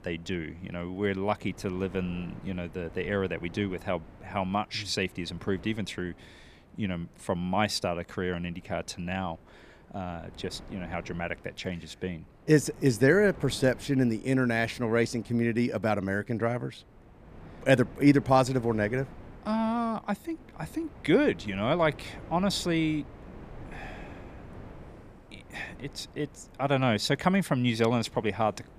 they do, you know we're lucky to live in you know the the era that we do with how how much safety has improved, even through, you know, from my start of career in IndyCar to now, uh, just you know how dramatic that change has been. Is is there a perception in the international racing community about American drivers, either either positive or negative? Uh, I think I think good. You know, like honestly. It's it's I don't know. So coming from New Zealand, it's probably hard to